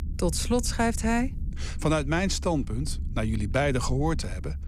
Tot slot schrijft hij. Vanuit mijn standpunt, na jullie beiden gehoord te hebben,